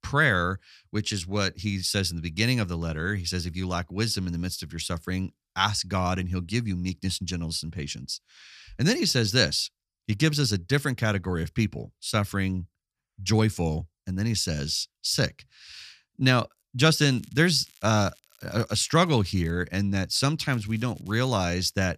prayer, which is what he says in the beginning of the letter. He says, if you lack wisdom in the midst of your suffering, ask God and he'll give you meekness and gentleness and patience. And then he says this he gives us a different category of people suffering, joyful, and then he says, sick. Now, Justin, there's a, a struggle here, and that sometimes we don't realize that